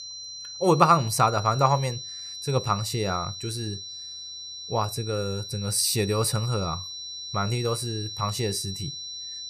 。哦、我也不知道他怎么杀的、啊，反正到后面这个螃蟹啊，就是哇，这个整个血流成河啊，满地都是螃蟹的尸体